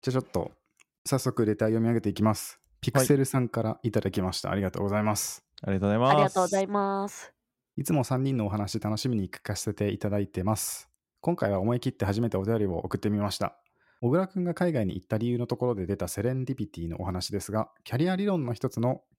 ゃあちょっと早速ネタ読み上げていきます、はい。ピクセルさんからいただきました。ありがとうございます。ありがとうございます。ありがとうございます。いつも3人のお話楽しみに参かさせていただいてます。今回は思い切って初めてお便りを送ってみました。小倉くんが海外に行った理由のところで出たセレンディピティのお話ですが、キャリア理論の一つの